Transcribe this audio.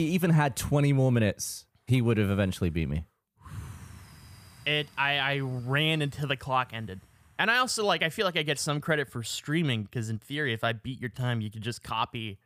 even had 20 more minutes, he would have eventually beat me. It. I, I ran until the clock ended. And I also like I feel like I get some credit for streaming because in theory if I beat your time you could just copy